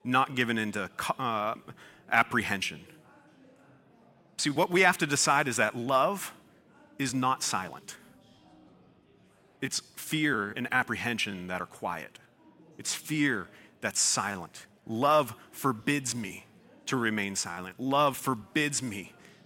not given in to uh, apprehension. See, what we have to decide is that love is not silent, it's fear and apprehension that are quiet, it's fear that's silent. Love forbids me to remain silent. Love forbids me